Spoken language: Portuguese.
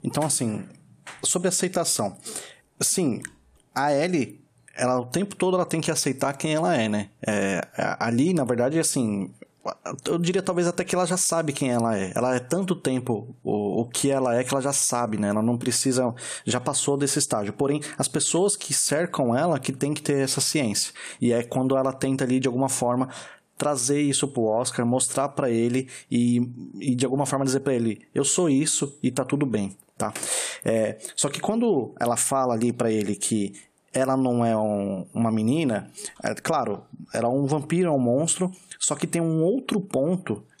Então, assim, sobre aceitação. Sim, a Ellie. Ela, o tempo todo ela tem que aceitar quem ela é né é, ali na verdade é assim eu diria talvez até que ela já sabe quem ela é ela é tanto tempo o, o que ela é que ela já sabe né ela não precisa já passou desse estágio porém as pessoas que cercam ela que tem que ter essa ciência e é quando ela tenta ali de alguma forma trazer isso pro o Oscar mostrar para ele e, e de alguma forma dizer para ele eu sou isso e tá tudo bem tá é só que quando ela fala ali para ele que ela não é um, uma menina, é, claro, era é um vampiro, um monstro, só que tem um outro ponto